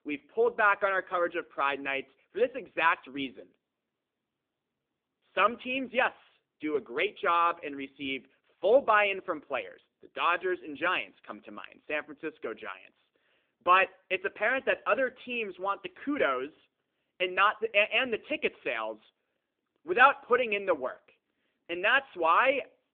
we've pulled back on our coverage of Pride Nights for this exact reason. Some teams, yes, do a great job and receive full buy-in from players. The Dodgers and Giants come to mind, San Francisco Giants. But it's apparent that other teams want the kudos and not the and the ticket sales without putting in the work. And that's why